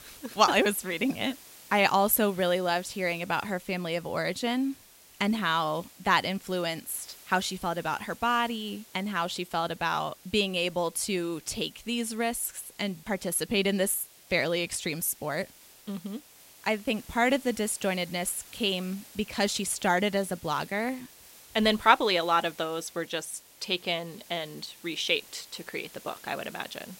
while I was reading it. I also really loved hearing about her family of origin. And how that influenced how she felt about her body and how she felt about being able to take these risks and participate in this fairly extreme sport. Mm-hmm. I think part of the disjointedness came because she started as a blogger. And then probably a lot of those were just taken and reshaped to create the book, I would imagine.